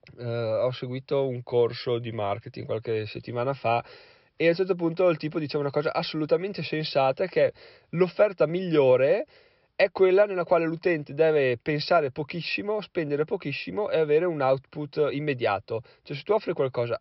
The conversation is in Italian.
Uh, ho seguito un corso di marketing qualche settimana fa, e a un certo punto il tipo diceva una cosa assolutamente sensata, che è l'offerta migliore è quella nella quale l'utente deve pensare pochissimo, spendere pochissimo e avere un output immediato. Cioè, se tu offri qualcosa